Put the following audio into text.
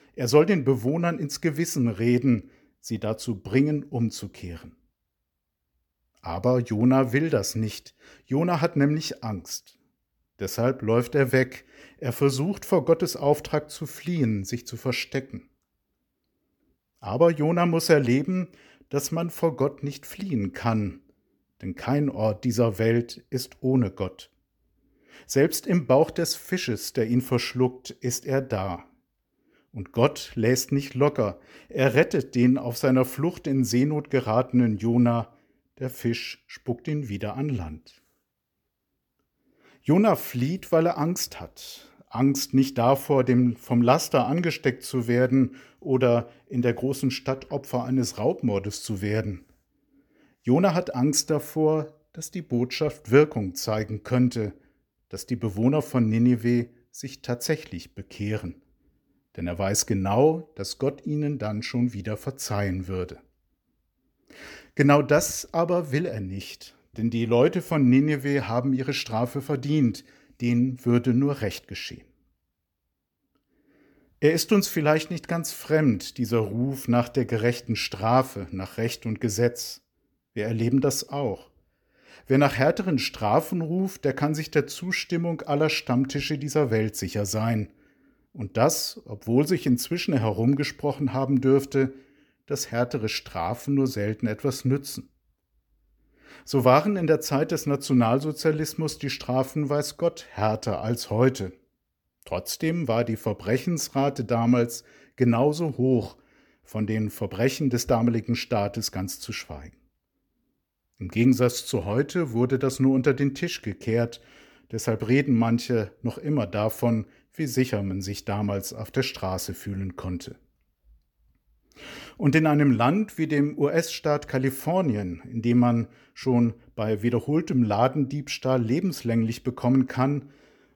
Er soll den Bewohnern ins Gewissen reden, sie dazu bringen, umzukehren. Aber Jona will das nicht. Jona hat nämlich Angst. Deshalb läuft er weg. Er versucht vor Gottes Auftrag zu fliehen, sich zu verstecken. Aber Jona muss erleben, dass man vor Gott nicht fliehen kann. Denn kein Ort dieser Welt ist ohne Gott. Selbst im Bauch des Fisches, der ihn verschluckt, ist er da. Und Gott läßt nicht locker. Er rettet den auf seiner Flucht in Seenot geratenen Jona. Der Fisch spuckt ihn wieder an Land. Jona flieht, weil er Angst hat. Angst nicht davor, dem vom Laster angesteckt zu werden oder in der großen Stadt Opfer eines Raubmordes zu werden. Jona hat Angst davor, dass die Botschaft Wirkung zeigen könnte dass die Bewohner von Nineveh sich tatsächlich bekehren, denn er weiß genau, dass Gott ihnen dann schon wieder verzeihen würde. Genau das aber will er nicht, denn die Leute von Nineveh haben ihre Strafe verdient, denen würde nur Recht geschehen. Er ist uns vielleicht nicht ganz fremd, dieser Ruf nach der gerechten Strafe, nach Recht und Gesetz. Wir erleben das auch. Wer nach härteren Strafen ruft, der kann sich der Zustimmung aller Stammtische dieser Welt sicher sein. Und das, obwohl sich inzwischen herumgesprochen haben dürfte, dass härtere Strafen nur selten etwas nützen. So waren in der Zeit des Nationalsozialismus die Strafen, weiß Gott, härter als heute. Trotzdem war die Verbrechensrate damals genauso hoch, von den Verbrechen des damaligen Staates ganz zu schweigen. Im Gegensatz zu heute wurde das nur unter den Tisch gekehrt. Deshalb reden manche noch immer davon, wie sicher man sich damals auf der Straße fühlen konnte. Und in einem Land wie dem US-Staat Kalifornien, in dem man schon bei wiederholtem Ladendiebstahl lebenslänglich bekommen kann,